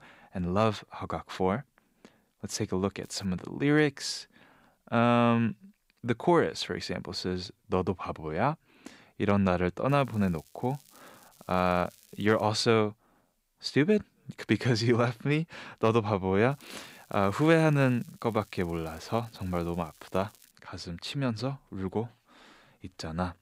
and love Hugok for. Let's take a look at some of the lyrics. Um, the chorus, for example, says "너도 바보야, 이런 나를 보내놓고." Uh, You're also stupid because you left me. 너도 바보야. Uh, 후회하는 것밖에 몰라서 정말 너무 아프다. 가슴 치면서 울고 있잖아.